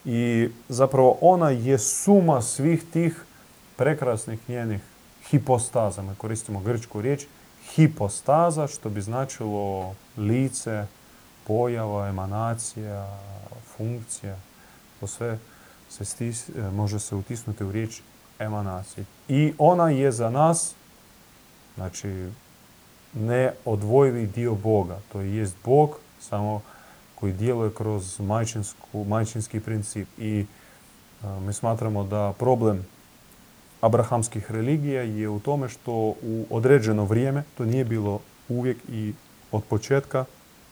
I zapravo ona je suma svih tih prekrasnih njenih hipostaza. Me koristimo grčku riječ hipostaza, što bi značilo lice, pojava, emanacija, funkcija. To sve se stis- može se utisnuti u riječ emanacije. I ona je za nas znači, neodvojivi dio Boga. To je jest Bog, samo koji djeluje kroz majčinski princip. I a, mi smatramo da problem abrahamskih religija je u tome što u određeno vrijeme, to nije bilo uvijek i od početka,